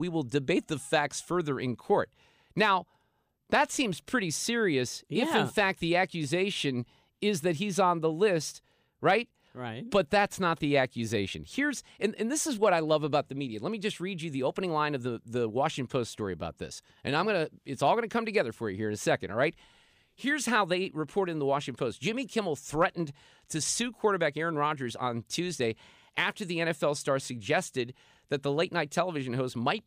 will debate the facts further in court. Now, that seems pretty serious. Yeah. If in fact the accusation is that he's on the list right right but that's not the accusation here's and, and this is what i love about the media let me just read you the opening line of the the washington post story about this and i'm gonna it's all gonna come together for you here in a second all right here's how they report in the washington post jimmy kimmel threatened to sue quarterback aaron rodgers on tuesday after the nfl star suggested that the late night television host might